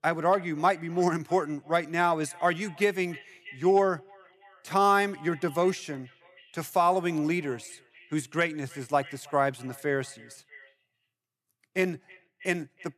I would argue might be more important right now is, are you giving your time, your devotion to following leaders whose greatness is like the scribes and the Pharisees? In, in the,